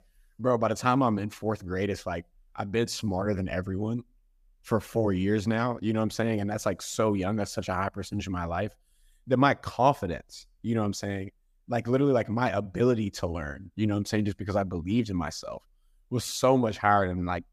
bro, by the time I'm in fourth grade, it's like I've been smarter than everyone for four years now, you know what I'm saying? And that's like so young. That's such a high percentage of my life that my confidence, you know what I'm saying? Like literally, like my ability to learn, you know what I'm saying? Just because I believed in myself was so much higher than like,